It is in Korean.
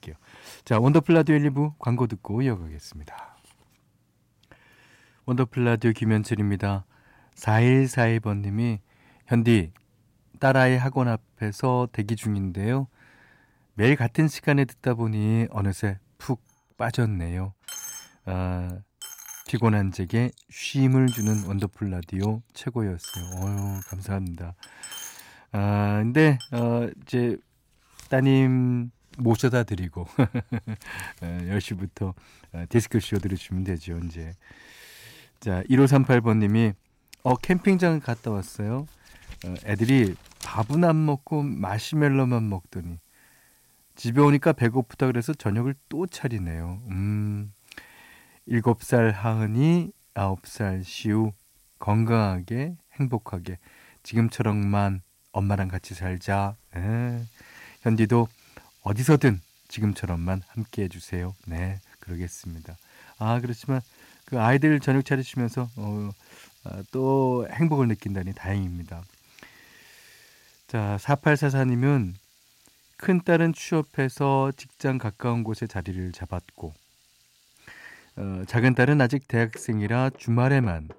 자, 원더풀 라디오 일부 광고 듣고 이어가겠습니다. 원더풀 라디오 김현철입니다. 4141번 님이 현디 딸아이 학원 앞에서 대기 중인데요. 매일 같은 시간에 듣다 보니 어느새 푹 빠졌네요. 어, 피곤한 제게 쉼을 주는 원더풀 라디오 최고였어요. 어휴, 감사합니다. 어 감사합니다. 아, 근데, 어, 이제, 님 모셔다 드리고 1 0시부터 디스코 쇼 드려주면 되죠 이제 자 1538번님이 어 캠핑장 갔다 왔어요 어, 애들이 밥은 안 먹고 마시멜로만 먹더니 집에 오니까 배고프다 그래서 저녁을 또 차리네요 음일살 하은이 9살 시우 건강하게 행복하게 지금처럼만 엄마랑 같이 살자. 네. 현디도 어디서든 지금처럼만 함께 해주세요. 네, 그러겠습니다. 아, 그렇지만, 그 아이들 저녁 차리시면서, 어, 또 행복을 느낀다니 다행입니다. 자, 4844님은 큰 딸은 취업해서 직장 가까운 곳에 자리를 잡았고, 어, 작은 딸은 아직 대학생이라 주말에만